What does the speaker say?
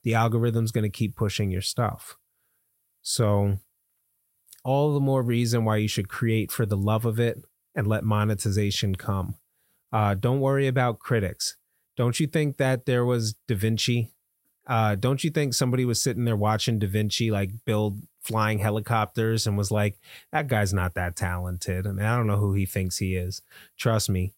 the algorithm's going to keep pushing your stuff. So all the more reason why you should create for the love of it and let monetization come. Uh, don't worry about critics. Don't you think that there was Da Vinci? Uh, don't you think somebody was sitting there watching Da Vinci like build flying helicopters and was like, that guy's not that talented. I and mean, I don't know who he thinks he is. Trust me,